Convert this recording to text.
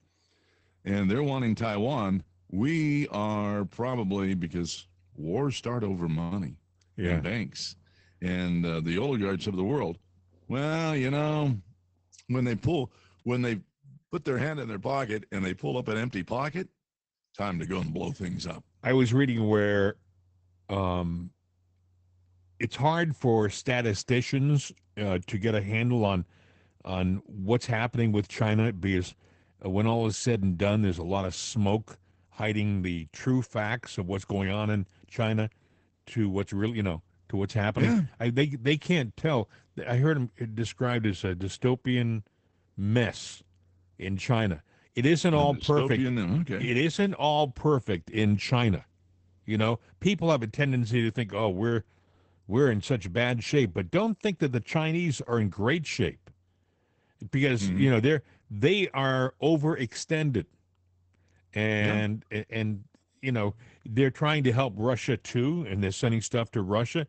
and they're wanting taiwan we are probably because wars start over money yeah. and banks and uh, the oligarchs of the world well you know when they pull when they put their hand in their pocket and they pull up an empty pocket Time to go and blow things up. I was reading where um, it's hard for statisticians uh, to get a handle on on what's happening with China because when all is said and done, there's a lot of smoke hiding the true facts of what's going on in China to what's really, you know, to what's happening. Yeah. I, they, they can't tell. I heard it described as a dystopian mess in China it isn't and all perfect okay. it isn't all perfect in china you know people have a tendency to think oh we're we're in such bad shape but don't think that the chinese are in great shape because mm-hmm. you know they're they are overextended and, yeah. and and you know they're trying to help russia too and they're sending stuff to russia